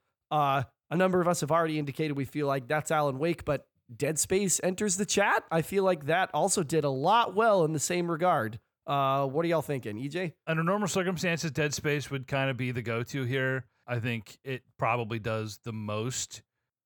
a number of us have already indicated we feel like that's Alan Wake, but Dead Space enters the chat. I feel like that also did a lot well in the same regard. Uh what are y'all thinking, EJ? Under normal circumstances, Dead Space would kind of be the go-to here. I think it probably does the most